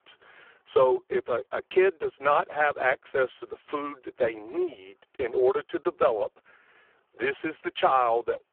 so if a, a kid does not have access to the food that they need in order to develop this is the child that